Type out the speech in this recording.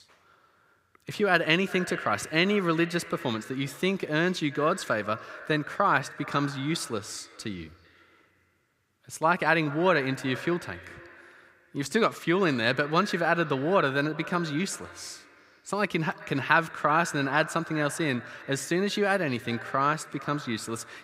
If you add anything to Christ, any religious performance that you think earns you God's favor, then Christ becomes useless to you. It's like adding water into your fuel tank. You've still got fuel in there, but once you've added the water, then it becomes useless. It's not like you can have Christ and then add something else in. As soon as you add anything, Christ becomes useless.